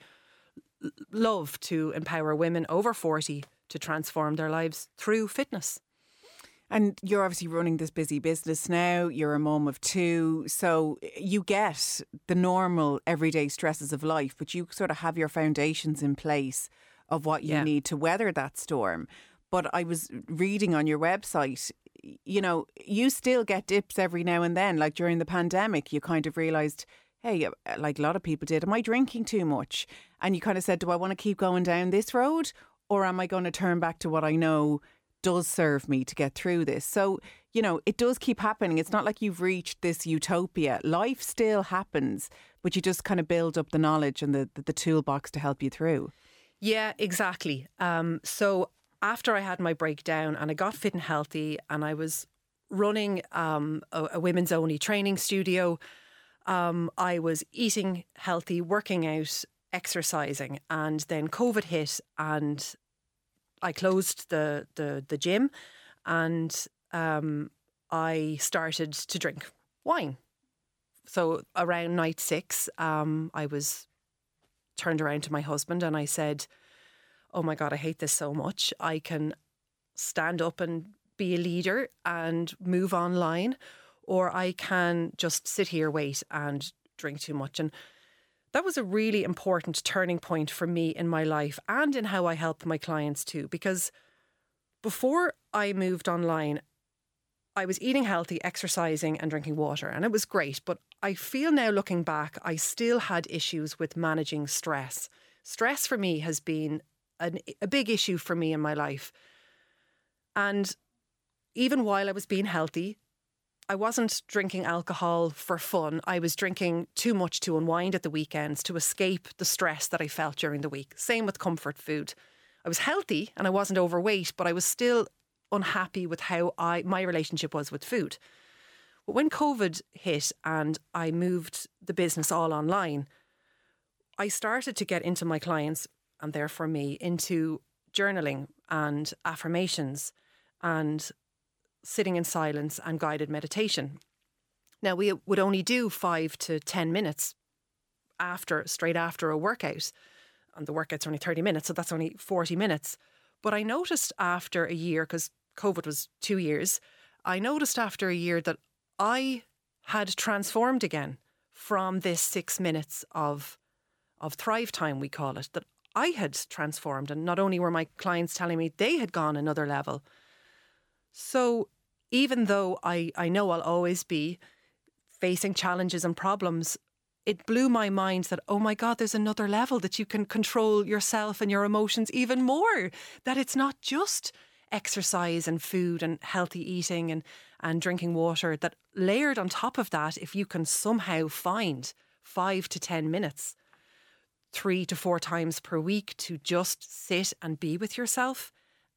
love to empower women over 40 to transform their lives through fitness. And you're obviously running this busy business now. You're a mom of two. So you get the normal everyday stresses of life, but you sort of have your foundations in place of what you yeah. need to weather that storm. But I was reading on your website, you know, you still get dips every now and then. Like during the pandemic, you kind of realized, hey, like a lot of people did, am I drinking too much? And you kind of said, do I want to keep going down this road or am I going to turn back to what I know? Does serve me to get through this. So, you know, it does keep happening. It's not like you've reached this utopia. Life still happens, but you just kind of build up the knowledge and the, the, the toolbox to help you through. Yeah, exactly. Um, so, after I had my breakdown and I got fit and healthy and I was running um, a, a women's only training studio, um, I was eating healthy, working out, exercising, and then COVID hit and i closed the the, the gym and um, i started to drink wine so around night six um, i was turned around to my husband and i said oh my god i hate this so much i can stand up and be a leader and move online or i can just sit here wait and drink too much and that was a really important turning point for me in my life and in how I help my clients too. Because before I moved online, I was eating healthy, exercising, and drinking water, and it was great. But I feel now looking back, I still had issues with managing stress. Stress for me has been an, a big issue for me in my life. And even while I was being healthy, I wasn't drinking alcohol for fun. I was drinking too much to unwind at the weekends to escape the stress that I felt during the week. Same with comfort food. I was healthy and I wasn't overweight, but I was still unhappy with how I my relationship was with food. But when COVID hit and I moved the business all online, I started to get into my clients, and therefore me, into journaling and affirmations and Sitting in silence and guided meditation. Now we would only do five to ten minutes after, straight after a workout. And the workout's only 30 minutes, so that's only 40 minutes. But I noticed after a year, because COVID was two years, I noticed after a year that I had transformed again from this six minutes of of thrive time, we call it, that I had transformed. And not only were my clients telling me they had gone another level, so even though i i know i'll always be facing challenges and problems it blew my mind that oh my god there's another level that you can control yourself and your emotions even more that it's not just exercise and food and healthy eating and and drinking water that layered on top of that if you can somehow find 5 to 10 minutes 3 to 4 times per week to just sit and be with yourself